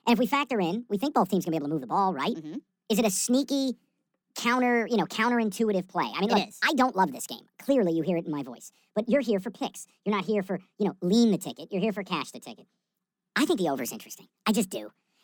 And if we factor in, we think both teams are going to be able to move the ball, right? Mm-hmm. Is it a sneaky, counter, you know, counterintuitive play? I mean, look, it is. I don't love this game. Clearly, you hear it in my voice, but you're here for picks. You're not here for, you know, lean the ticket. You're here for cash the ticket. I think the over is interesting. I just do.